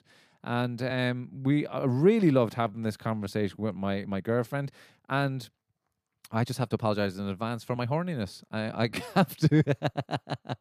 and, um, we really loved having this conversation with my, my girlfriend, and I just have to apologize in advance for my horniness. I, I have to